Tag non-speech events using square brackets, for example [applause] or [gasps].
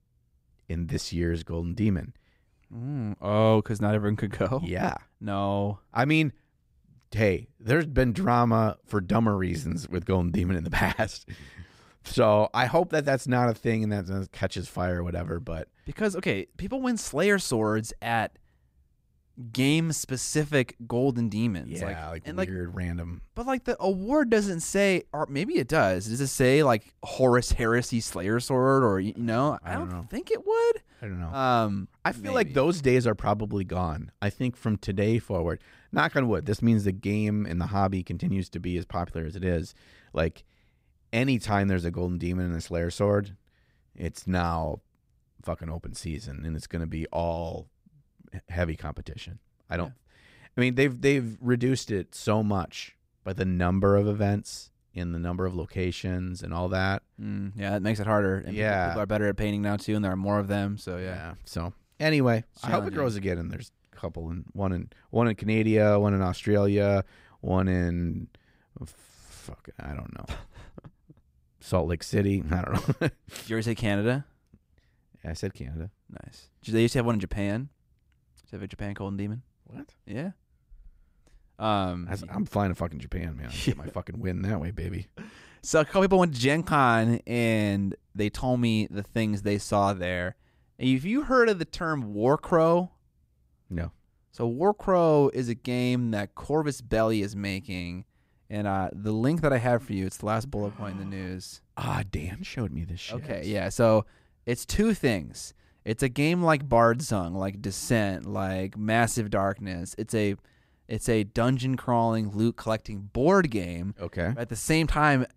in this year's golden demon mm, oh because not everyone could go yeah no i mean Hey, there's been drama for dumber reasons with Golden Demon in the past, [laughs] so I hope that that's not a thing and that catches fire or whatever. But because okay, people win Slayer swords at. Game specific golden demons. Yeah, like, like and weird like, random. But like the award doesn't say, or maybe it does. Does it say like Horus Heresy Slayer Sword or, you know, I, I don't, don't know. think it would. I don't know. Um, I feel maybe. like those days are probably gone. I think from today forward, knock on wood, this means the game and the hobby continues to be as popular as it is. Like anytime there's a golden demon and a Slayer Sword, it's now fucking open season and it's going to be all. Heavy competition. I don't. Yeah. I mean, they've they've reduced it so much by the number of events, in the number of locations, and all that. Mm, yeah, it makes it harder. And yeah, people are better at painting now too, and there are more of them. So yeah. yeah. So anyway, I hope it grows again. And there's a couple, in one in one in Canada, one in Australia, one in fuck I don't know, [laughs] Salt Lake City. I don't know. [laughs] Did you ever say Canada? I said Canada. Nice. Did they used to have one in Japan? Have a Japan Golden Demon? What? Yeah. Um, I'm, I'm flying to fucking Japan, man. I'm yeah. my fucking win that way, baby. So, a couple people went to Gen Con and they told me the things they saw there. And have you heard of the term Warcrow? No. So, Warcrow is a game that Corvus Belly is making. And uh, the link that I have for you, it's the last bullet point in the news. [gasps] ah, Dan showed me this shit. Okay, yeah. So, it's two things. It's a game like Bard's Song, like Descent, like Massive Darkness. It's a it's a dungeon crawling, loot collecting board game. Okay. But at the same time,